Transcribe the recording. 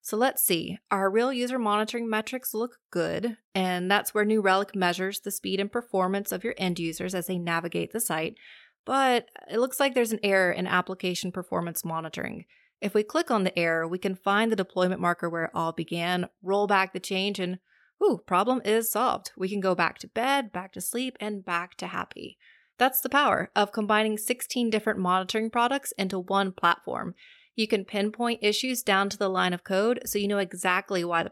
so let's see our real user monitoring metrics look good and that's where new relic measures the speed and performance of your end users as they navigate the site but it looks like there's an error in application performance monitoring if we click on the error we can find the deployment marker where it all began roll back the change and ooh problem is solved we can go back to bed back to sleep and back to happy that's the power of combining 16 different monitoring products into one platform you can pinpoint issues down to the line of code so you know exactly why